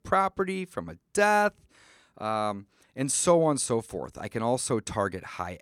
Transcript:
property from a death um, and so on and so forth. I can also target high